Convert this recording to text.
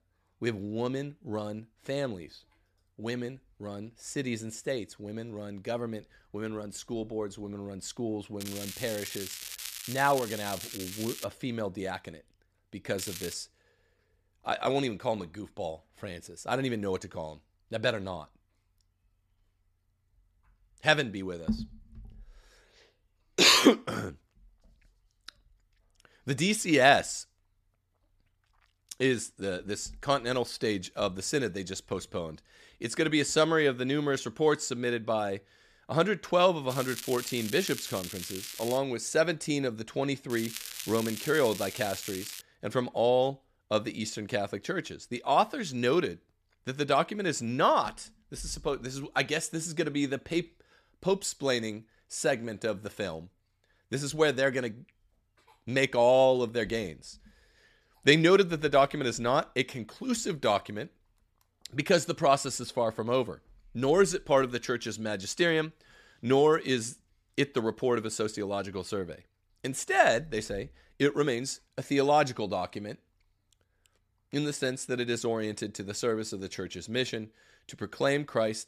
we have women run families women run cities and states women run government women run school boards women run schools women run parishes now we're going to have a female diaconate because of this I, I won't even call him a goofball francis i don't even know what to call him i better not Heaven be with us. the DCS is the this continental stage of the synod they just postponed. It's going to be a summary of the numerous reports submitted by 112 of 114 bishops' conferences, along with 17 of the 23 Roman curial dicasteries and from all of the Eastern Catholic churches. The authors noted that the document is not, this is supposed, this is I guess this is going to be the paper. Pope's explaining segment of the film. This is where they're going to make all of their gains. They noted that the document is not a conclusive document because the process is far from over, nor is it part of the church's magisterium, nor is it the report of a sociological survey. Instead, they say, it remains a theological document in the sense that it is oriented to the service of the church's mission to proclaim Christ